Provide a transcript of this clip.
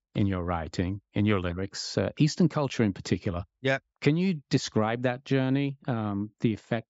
in your writing, in your lyrics, uh, Eastern culture in particular. Yeah. Can you describe that journey, um, the